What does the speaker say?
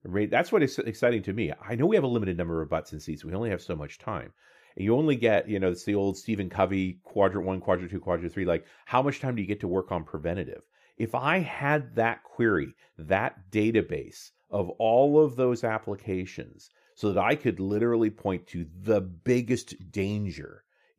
That's what is exciting to me. I know we have a limited number of butts and seats, we only have so much time. You only get, you know, it's the old Stephen Covey, quadrant one, quadrant two, quadrant three. Like, how much time do you get to work on preventative? If I had that query, that database of all of those applications, so that I could literally point to the biggest danger